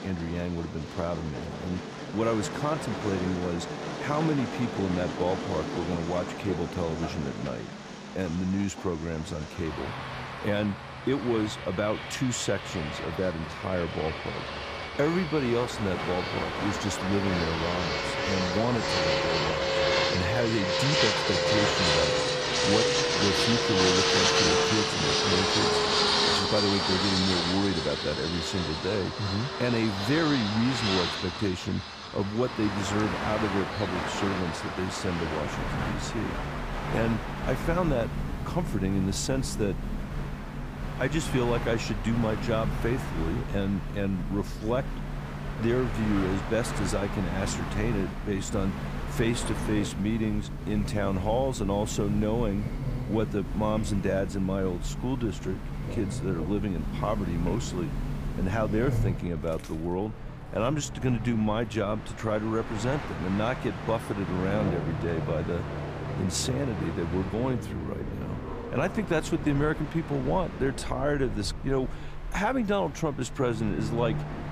Andrew Yang would have been proud of me. And what I was contemplating was how many people in that ballpark were gonna watch cable television at night and the news programs on cable. And it was about two sections of that entire ballpark. Everybody else in that ballpark was just living their lives and wanted to live their lives and had a deep expectation about what the future will look like for their kids and their grandkids which is by the way they're getting more worried about that every single day mm-hmm. and a very reasonable expectation of what they deserve out of their public servants that they send to washington dc and i found that comforting in the sense that i just feel like i should do my job faithfully and and reflect their view as best as i can ascertain it based on face to face meetings in town halls and also knowing What the moms and dads in my old school district, kids that are living in poverty mostly, and how they're thinking about the world. And I'm just going to do my job to try to represent them and not get buffeted around every day by the insanity that we're going through right now. And I think that's what the American people want. They're tired of this. You know, having Donald Trump as president is like,